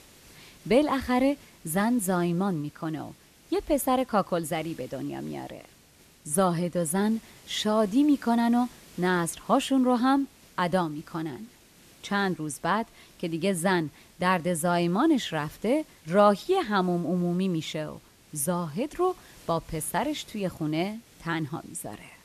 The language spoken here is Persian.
بالاخره زن زایمان میکنه و یه پسر کاکلزری به دنیا میاره زاهد و زن شادی میکنن و نظرهاشون رو هم ادا میکنن چند روز بعد که دیگه زن درد زایمانش رفته راهی هموم عمومی میشه و زاهد رو با پسرش توی خونه تنها میذاره.